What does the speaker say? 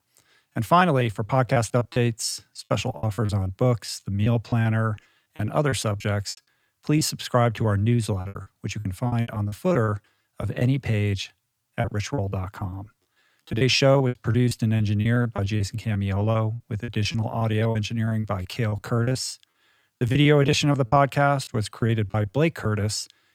And finally, for podcast updates, special offers on books, the meal planner, and other subjects, please subscribe to our newsletter, which you can find on the footer of any page at richroll.com. Today's show was produced and engineered by Jason Camiolo, with additional audio engineering by Cale Curtis. The video edition of the podcast was created by Blake Curtis,